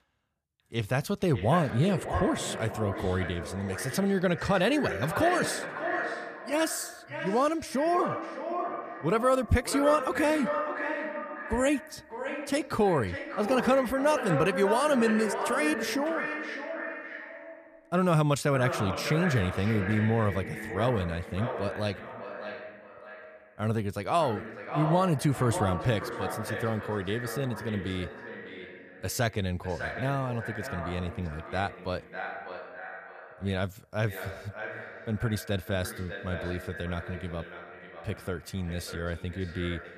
if that's what they want yeah of course i throw corey davis in the mix that's someone you're gonna cut anyway of course yes you want him sure whatever other picks you want okay great take corey I was going to cut him for nothing, but if you want him in this trade, sure. I don't know how much that would actually change anything. It would be more of like a throw in, I think, but like, I don't think it's like, oh, we wanted two first round picks, but since you're throwing Corey Davison, it's going to be a second in Corey. No, I don't think it's going to be anything like that. But I mean, I've, I've been pretty steadfast in my belief that they're not going to give up pick 13 this year. I think it would be.